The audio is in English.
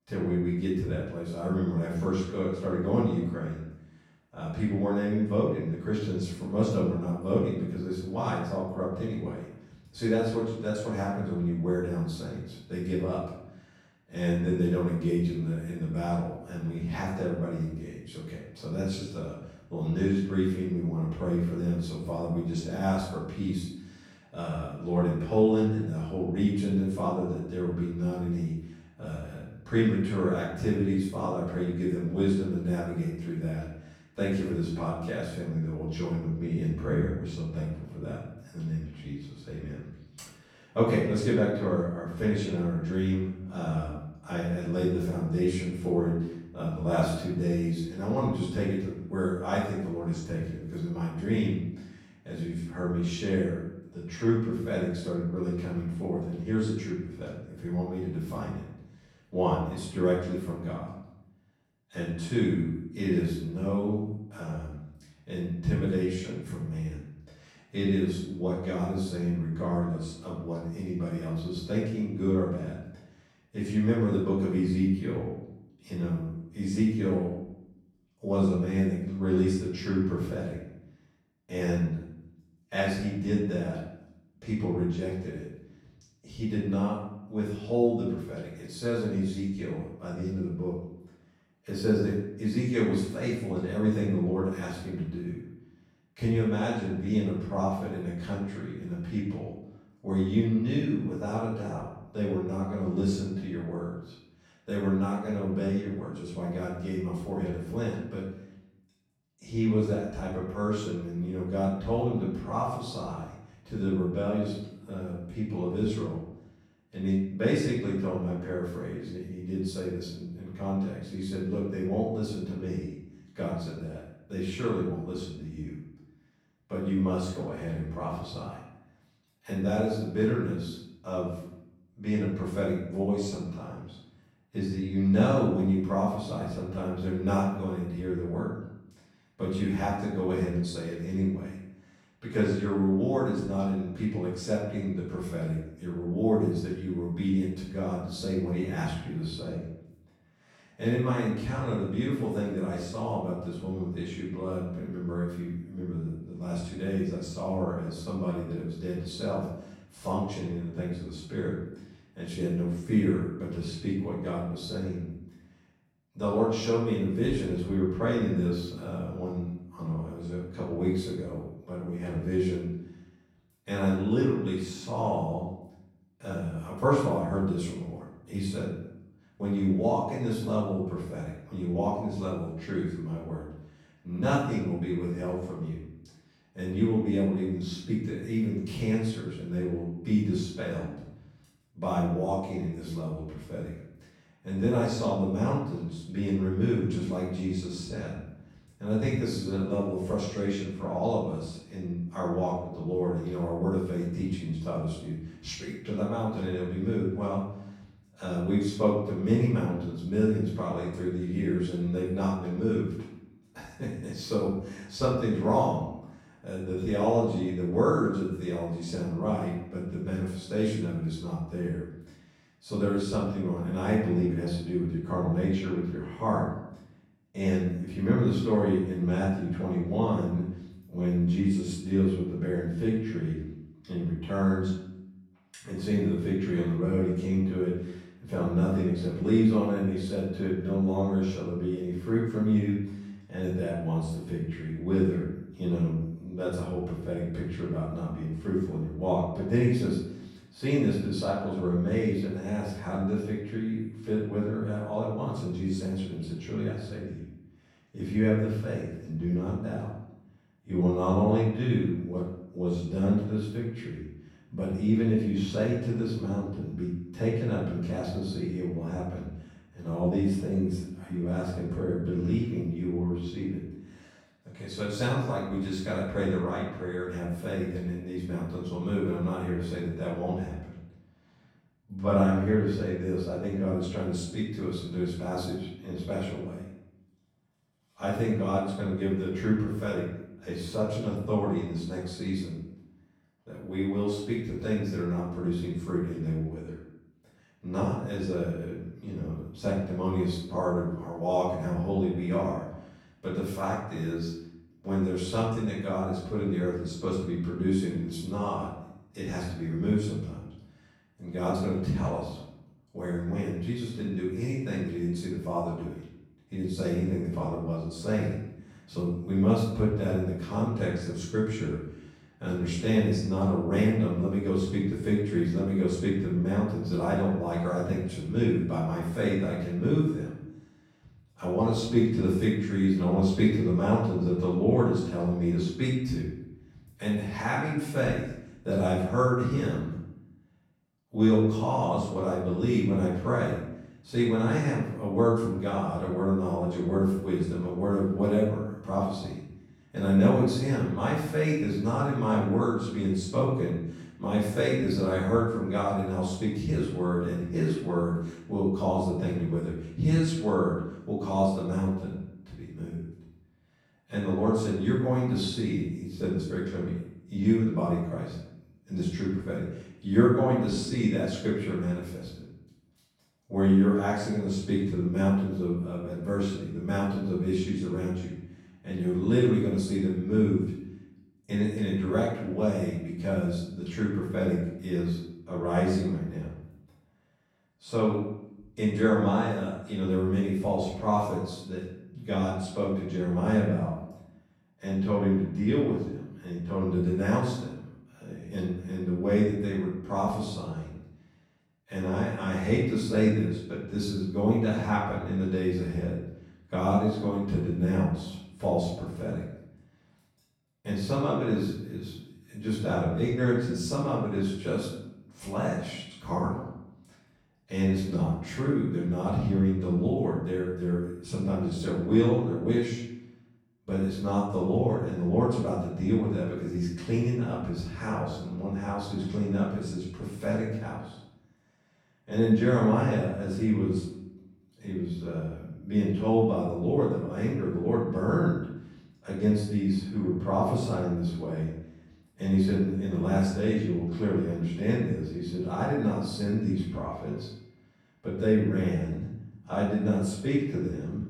until we, we get to that place i remember when i first started going to ukraine uh, people weren't even voting the christians for most of them were not voting because they said why it's all corrupt anyway See that's what that's what happens when you wear down saints. They give up, and then they don't engage in the in the battle. And we have to everybody engage. Okay, so that's just a little news briefing. We want to pray for them. So Father, we just ask for peace, uh, Lord, in Poland and the whole region. Father, that there will be not any uh, premature activities. Father, I pray you give them wisdom and navigate through that. Thank you for this podcast family that will join with me in prayer. We're so thankful for that. In the name of Jesus. Amen. Okay, let's get back to our, our finishing our dream. Uh, I, I laid the foundation for it uh, the last two days, and I want to just take it to where I think the Lord has taken it, because in my dream, as you've heard me share, the true prophetic started really coming forth. And here's the true prophetic if you want me to define it one, it's directly from God, and two, it is no um, intimidation from man. It is what God is saying, regardless of what anybody else is thinking, good or bad. If you remember the book of Ezekiel, you know, Ezekiel was a man that released the true prophetic. And as he did that, people rejected it. He did not withhold the prophetic. It says in Ezekiel, by the end of the book, it says that Ezekiel was faithful in everything the Lord asked him to do. Can you imagine being a prophet in a country, in a people where you knew without a doubt they were not going to listen to your words? They were not going to obey your words. That's why God gave him a forehead of flint. But he was that type of person. And, you know, God told him to prophesy to the rebellious uh, people of Israel. And he basically told my paraphrase, he did say this in, in context. He said, Look, they won't listen to me. God said that. They surely won't listen to you. But you must go ahead and prophesy. And that is the bitterness of being a prophetic voice sometimes, is that you know when you prophesy, sometimes they're not going to hear the word. But you have to go ahead and say it anyway. Because your reward is not in people accepting the prophetic, your reward is that you were obedient to God to say what he asked you to say. And in my encounter, the beautiful thing that I saw about this woman with the issue of blood—remember, if you remember the, the last two days—I saw her as somebody that it was dead to self, functioning in the things of the spirit, and she had no fear but to speak what God was saying. The Lord showed me in a vision as we were praying in this uh, one. I don't know, it was a couple of weeks ago, but we had a vision, and I literally saw. Uh, first of all, I heard this from the Lord. He said. When you walk in this level of prophetic, when you walk in this level of truth, in my word, nothing will be withheld from you. And you will be able to even speak to even cancers and they will be dispelled by walking in this level of prophetic. And then I saw the mountains being removed, just like Jesus said. And I think this is a level of frustration for all of us in our walk with the Lord. And you know, our word of faith teachings taught us to speak to the mountain and it'll be moved. Well, uh, we've spoke to many mountains, millions probably, through the years, and they've not been moved. so something's wrong. Uh, the theology, the words of the theology sound right, but the manifestation of it is not there. so there is something wrong. and i believe it has to do with your carnal nature, with your heart. and if you remember the story in matthew 21, when jesus deals with the barren fig tree, and he returns, and seeing that the fig tree on the road, he came to it, and found nothing except leaves on it, and he said to it, No longer shall there be any fruit from you, and at that once the fig tree withered. You know, that's a whole prophetic picture about not being fruitful in your walk. But then he says, Seeing this, the disciples were amazed and asked, How did the fig tree fit wither all at once? And Jesus answered them, and said Truly I say to you, if you have the faith and do not doubt, you will not only do what was done to this fig tree. But even if you say to this mountain, be taken up and cast in the sea, it will happen. And all these things, you ask in prayer, believing you will receive it. Okay, so it sounds like we just got to pray the right prayer and have faith, and then these mountains will move. And I'm not here to say that that won't happen. But I'm here to say this I think God is trying to speak to us in this passage in a special way. I think God is going to give the true prophetic a, such an authority in this next season. That we will speak to things that are not producing fruit and they will wither. Not as a you know, sanctimonious part of our walk and how holy we are, but the fact is when there's something that God has put in the earth that's supposed to be producing and it's not, it has to be removed sometimes. And God's gonna tell us where and when. Jesus didn't do anything that he didn't see the Father doing. He didn't say anything the Father wasn't saying. So we must put that in the context of Scripture. Understand, it's not a random let me go speak to fig trees, let me go speak to mountains that I don't like or I think should move. By my faith, I can move them. I want to speak to the fig trees and I want to speak to the mountains that the Lord is telling me to speak to. And having faith that I've heard Him will cause what I believe when I pray. See, when I have a word from God, a word of knowledge, a word of wisdom, a word of whatever, a prophecy, and I know it's him. My faith is not in my words being spoken. My faith is that I heard from God and I'll speak his word and his word will cause the thing to wither. His word will cause the mountain to be moved. And the Lord said, you're going to see, he said this very clearly, you and the body of Christ in this true prophetic, you're going to see that scripture manifested where you're actually going to speak to the mountains of, of adversity, the mountains of issues around you. And you're literally going to see them moved in a, in a direct way because the true prophetic is arising right now. So, in Jeremiah, you know, there were many false prophets that God spoke to Jeremiah about and told him to deal with them. And he told him to denounce them in, in the way that they were prophesying. And I, I hate to say this, but this is going to happen in the days ahead. God is going to denounce false prophetic and some of it is is just out of ignorance and some of it is just flesh it's carnal and it's not true they're not hearing the lord they're they sometimes it's their will their wish but it's not the lord and the lord's about to deal with that because he's cleaning up his house and one house he's cleaning up is his prophetic house and in jeremiah as he was he was uh, being told by the Lord the anger. Of the Lord burned against these who were prophesying this way. And he said, In the last days, you will clearly understand this. He said, I did not send these prophets, but they ran. I did not speak to them,